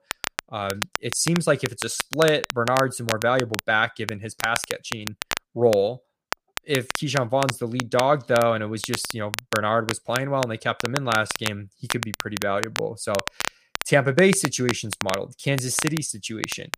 Um, it seems like if it's a split, Bernard's a more valuable back given his pass catching role. If Keyshawn Vaughn's the lead dog, though, and it was just you know Bernard was playing well and they kept him in last game, he could be pretty valuable. So, Tampa Bay situation's muddled. Kansas City situation